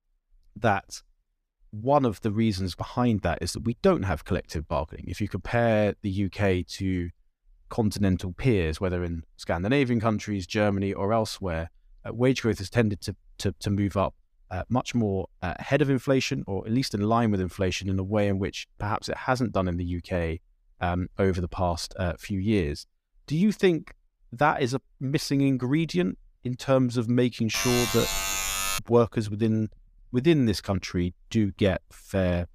that. One of the reasons behind that is that we don't have collective bargaining. If you compare the UK to continental peers, whether in Scandinavian countries, Germany, or elsewhere, uh, wage growth has tended to to, to move up uh, much more ahead of inflation, or at least in line with inflation, in a way in which perhaps it hasn't done in the UK um, over the past uh, few years. Do you think that is a missing ingredient in terms of making sure that workers within within this country do get fair